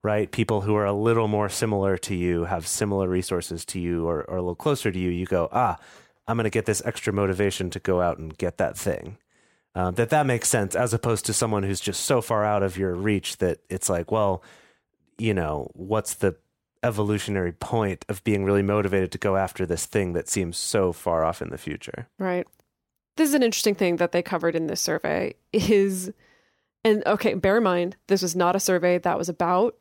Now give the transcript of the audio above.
right people who are a little more similar to you have similar resources to you or are a little closer to you you go ah i'm going to get this extra motivation to go out and get that thing uh, that that makes sense as opposed to someone who's just so far out of your reach that it's like, well, you know, what's the evolutionary point of being really motivated to go after this thing that seems so far off in the future? Right. This is an interesting thing that they covered in this survey is, and okay, bear in mind this was not a survey that was about